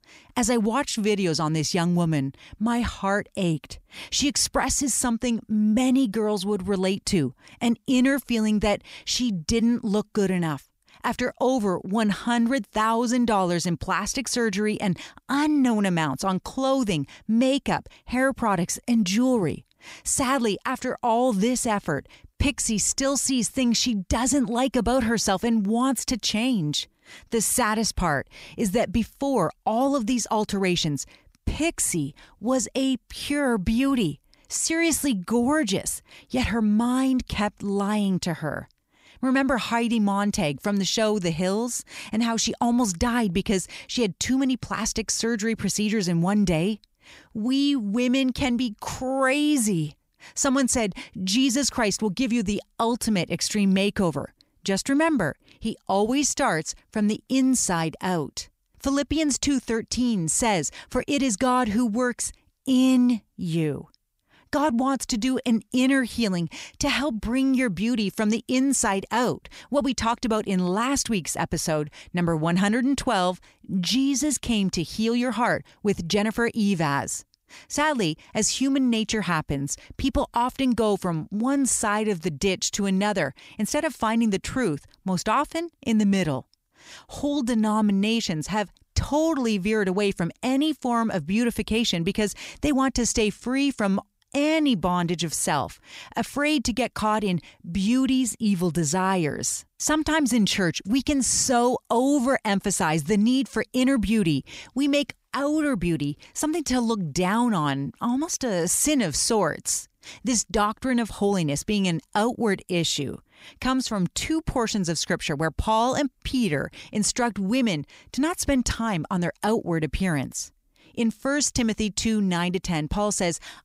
As I watched videos on this young woman, my heart ached. She expresses something many girls would relate to, an inner feeling that she didn't look good enough after over $100,000 in plastic surgery and unknown amounts on clothing, makeup, hair products, and jewelry. Sadly, after all this effort, Pixie still sees things she doesn't like about herself and wants to change the saddest part is that before all of these alterations pixie was a pure beauty seriously gorgeous yet her mind kept lying to her remember heidi montag from the show the hills and how she almost died because she had too many plastic surgery procedures in one day we women can be crazy someone said jesus christ will give you the ultimate extreme makeover just remember, he always starts from the inside out. Philippians two thirteen says, "For it is God who works in you." God wants to do an inner healing to help bring your beauty from the inside out. What we talked about in last week's episode number one hundred and twelve, Jesus came to heal your heart with Jennifer Evaz. Sadly, as human nature happens, people often go from one side of the ditch to another instead of finding the truth, most often in the middle. Whole denominations have totally veered away from any form of beautification because they want to stay free from any bondage of self, afraid to get caught in beauty's evil desires. Sometimes in church, we can so overemphasize the need for inner beauty, we make Outer beauty, something to look down on, almost a sin of sorts. This doctrine of holiness being an outward issue comes from two portions of Scripture where Paul and Peter instruct women to not spend time on their outward appearance. In 1 Timothy 2 9 10, Paul says,